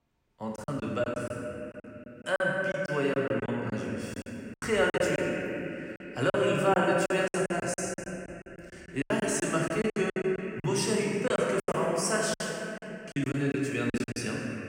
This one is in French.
en train de battre impitoyablement un juif. Prêt à le tuer. Alors il va le tuer à sa place. Et là, c'est marqué que Mosché a eu peur que Pharaon sache qu'il venait de tuer un Égyptien.